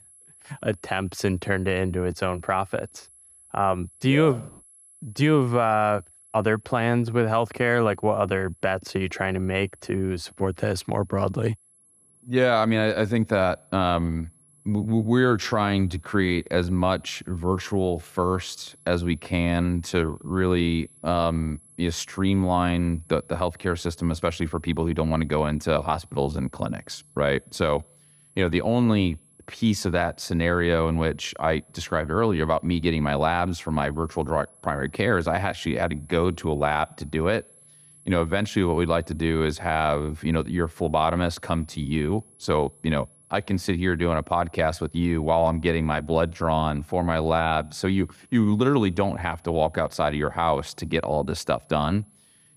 attempts and turned it into its own profits. Um, do you yeah. have do you have uh, other plans with healthcare? Like, what other bets are you trying to make to support this more broadly? Yeah, I mean, I, I think that um, we're trying to create as much virtual first as we can to really um, you know, streamline the, the healthcare system, especially for people who don't want to go into hospitals and clinics, right? So, you know, the only piece of that scenario in which I described earlier about me getting my labs for my virtual drug primary care is I actually had to go to a lab to do it. You know, eventually what we'd like to do is have, you know, your phlebotomist come to you. So, you know, I can sit here doing a podcast with you while I'm getting my blood drawn for my lab. So you you literally don't have to walk outside of your house to get all this stuff done.